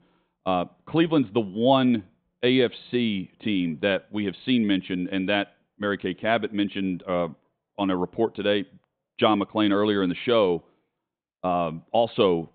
Uh, Cleveland's the one AFC team that we have seen mentioned, and that Mary Kay Cabot mentioned uh, on a report today. John McClain earlier in the show uh, also